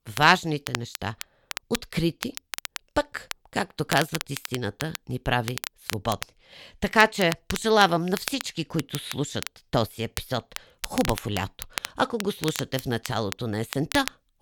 важните неща открити, пък, както казват, истината ни прави свободни. Така че пожелавам на всички, които слушат този епизод, хубаво лято. Ако го слушате в началото на есента,